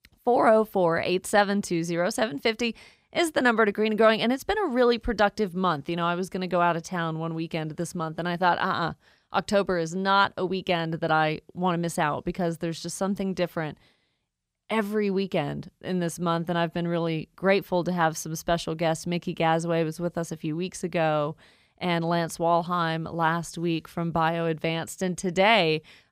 is the number to green and growing. And it's been a really productive month. You know, I was going to go out of town one weekend this month. And I thought, uh uh-uh, uh, October is not a weekend that I want to miss out because there's just something different every weekend in this month. And I've been really grateful to have some special guests. Mickey Gazway was with us a few weeks ago. And Lance Walheim last week from Bio Advanced, and today